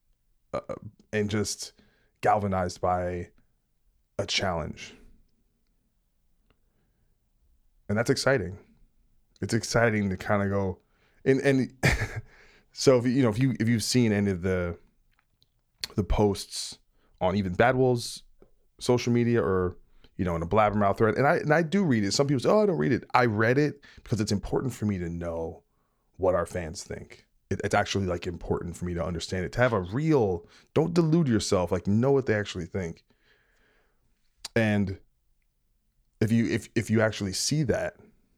uh, and just galvanized by a challenge, and that's exciting. It's exciting to kind of go, and, and so if you know if you if you've seen any of the the posts on even Bad Wolves social media or you know in a Blabbermouth thread, and I, and I do read it. Some people say, "Oh, I don't read it." I read it because it's important for me to know. What our fans think—it's it, actually like important for me to understand it. To have a real—don't delude yourself. Like know what they actually think. And if you—if—if if you actually see that,